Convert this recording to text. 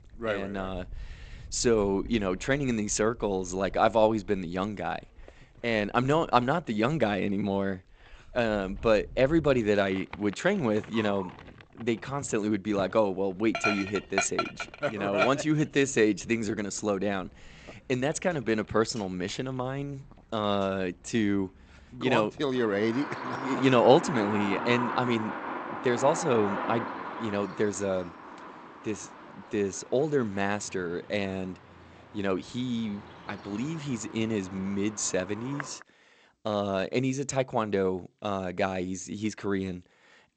Right. And, right, uh, right. So you know, training in these circles, like I've always been the young guy, and I'm no, I'm not the young guy anymore. Um, but everybody that I would train with, you know, they constantly would be like, "Oh, well, wait till you hit this age. You know, right. once you hit this age, things are going to slow down." And that's kind of been a personal mission of mine uh, to, you Go know, until you're 80. You know, ultimately, and I mean, there's also I, you know, there's a this this older master, and you know, he, I believe, he's in his mid seventies. Uh, and he's a taekwondo uh, guy he's he's korean